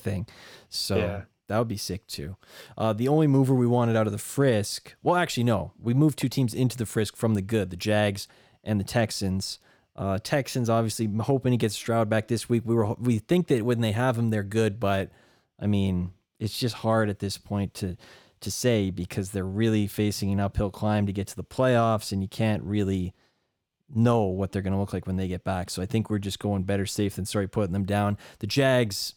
thing, so. Yeah. That would be sick too. Uh, the only mover we wanted out of the Frisk. Well, actually, no. We moved two teams into the Frisk from the Good, the Jags and the Texans. Uh, Texans obviously hoping to get Stroud back this week. We were, we think that when they have him, they're good. But I mean, it's just hard at this point to to say because they're really facing an uphill climb to get to the playoffs, and you can't really know what they're going to look like when they get back. So I think we're just going better safe than sorry, putting them down. The Jags.